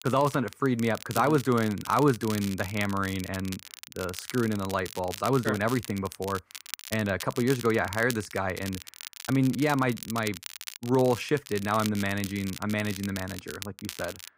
all of a sudden it freed me up because I was doing, I was doing the hammering and the screwing in the light bulbs. I was sure. doing everything before. And a couple of years ago, yeah, I hired this guy and I mean, yeah, my, my, role shifted now i'm the managing i'm managing the manager like you said